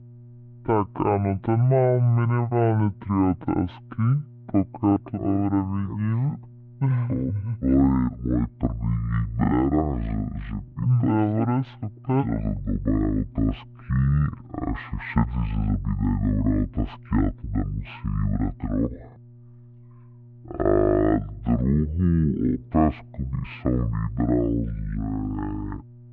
Tak áno, ten mal minimálne tri otázky, pokiaľ to dobre vidím. Čo, to je môj prvý výber, že, že pýta sa pýtal to dobré otázky. Až všetci sa zabýdajú dobré otázky, a teda musí vybrať troch. A druhú otázku by som vybral, že